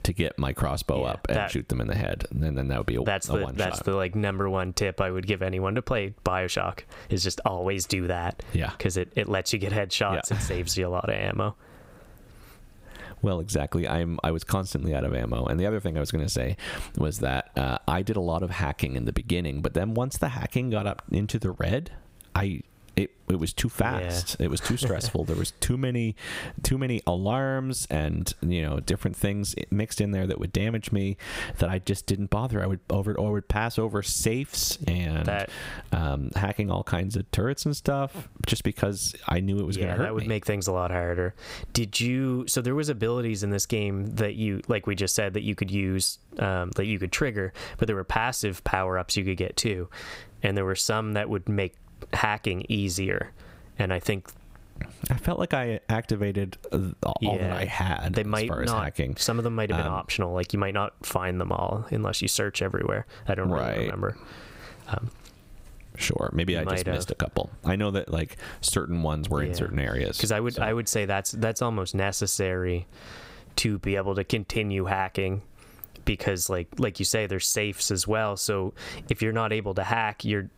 to get my crossbow yeah, up and that, shoot them in the head. And then that would be a, a one That's the, like, number one tip I would give anyone to play Bioshock, is just always do that, Yeah, because it, it lets you get headshots and yeah. saves you a lot of ammo. Well, exactly. I'm I was constantly out of ammo. And the other thing I was gonna say was that uh, I did a lot of hacking in the beginning, but then once the hacking got up into the red, I it, it was too fast. Yeah. It was too stressful. there was too many too many alarms and, you know, different things mixed in there that would damage me that I just didn't bother. I would over or would pass over safes and um, hacking all kinds of turrets and stuff just because I knew it was yeah, gonna that hurt. That would me. make things a lot harder. Did you, so there was abilities in this game that you, like we just said that you could use, um, that you could trigger, but there were passive power-ups you could get too. And there were some that would make hacking easier. And I think. I felt like I activated all yeah, that I had they as might far not, as hacking. Some of them might've been um, optional. Like you might not find them all unless you search everywhere. I don't right. really remember sure maybe you i just have. missed a couple i know that like certain ones were yeah. in certain areas cuz i would so. i would say that's that's almost necessary to be able to continue hacking because like like you say there's safes as well so if you're not able to hack you're